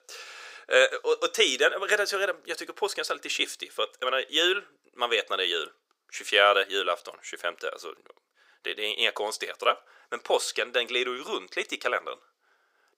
Uh, och, och tiden, jag, redan, jag, redan, jag tycker påsken är så lite skiftig. för att, jag menar, jul, man vet när det är jul. 24, julafton, 25, alltså, det, det är inga konstigheter där. Men påsken, den glider ju runt lite i kalendern.